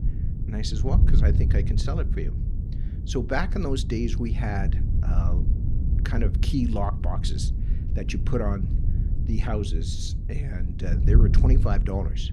and i says, well because i think i can sell it for you so back in those days we had uh, kind of key lock boxes that you put on the houses and uh, they were